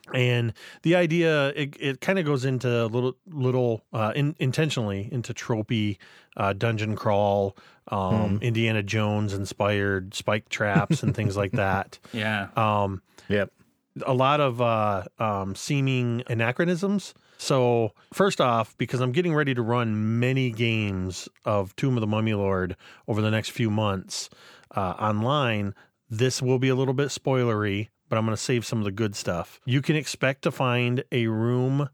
and the idea it, it kind of goes into a little little uh, in, intentionally into tropey uh, dungeon crawl um, hmm. Indiana Jones inspired spike traps and things like that yeah um yep a lot of uh, um, seeming anachronisms so, first off, because I'm getting ready to run many games of Tomb of the Mummy Lord over the next few months uh, online, this will be a little bit spoilery, but I'm going to save some of the good stuff. You can expect to find a room